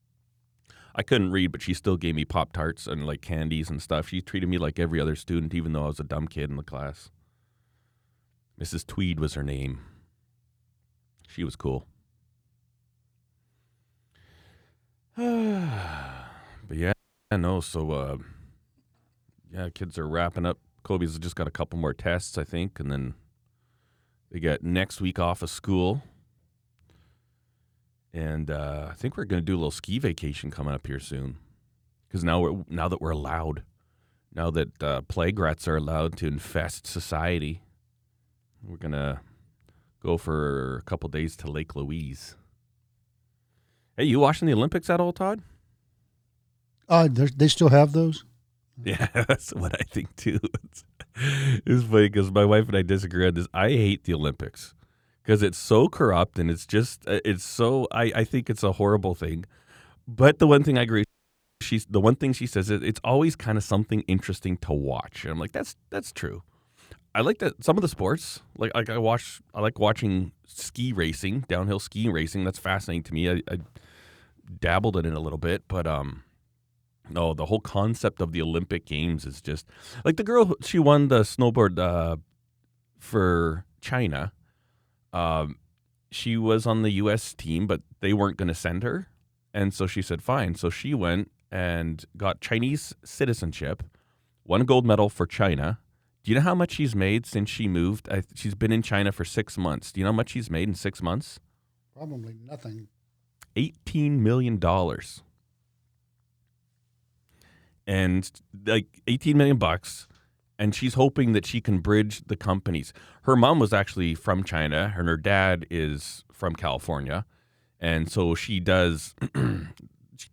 I couldn't read, but she still gave me Pop Tarts and like candies and stuff. She treated me like every other student, even though I was a dumb kid in the class. Mrs. Tweed was her name. She was cool. but yeah, no, so, uh, yeah, kids are wrapping up. Kobe's just got a couple more tests, I think, and then they got next week off of school. And uh, I think we're going to do a little ski vacation coming up here soon, because now we're now that we're allowed, now that uh, plague rats are allowed to infest society, we're going to go for a couple days to Lake Louise. Hey, you watching the Olympics at all, Todd? Uh they they still have those. Yeah, that's what I think too. it's, it's funny because my wife and I disagree on this. I hate the Olympics because it's so corrupt and it's just it's so I, I think it's a horrible thing but the one thing I agree she's the one thing she says is it's always kind of something interesting to watch and I'm like that's that's true i like that some of the sports like, like i watch i like watching ski racing downhill ski racing that's fascinating to me I, I dabbled in it a little bit but um no the whole concept of the olympic games is just like the girl she won the snowboard uh for china um uh, she was on the us team but they weren't going to send her and so she said fine so she went and got chinese citizenship won a gold medal for china do you know how much she's made since she moved I she's been in china for six months do you know how much she's made in six months probably nothing 18 million dollars and like 18 million bucks and she's hoping that she can bridge the companies. Her mom was actually from China and her dad is from California. And so she does, she